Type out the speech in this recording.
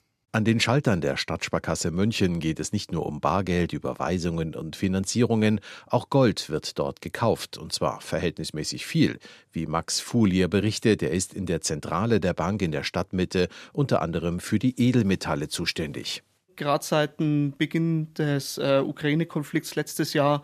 An den Schaltern der Stadtsparkasse München geht es nicht nur um Bargeld, Überweisungen und Finanzierungen. Auch Gold wird dort gekauft. Und zwar verhältnismäßig viel. Wie Max Fulier berichtet, er ist in der Zentrale der Bank in der Stadtmitte unter anderem für die Edelmetalle zuständig. Gerade seit dem Beginn des Ukraine-Konflikts letztes Jahr